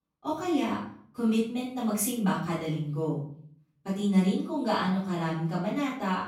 o kaya commitment na magsimba kada linggo. Pati na rin kung gaano karaming kabanata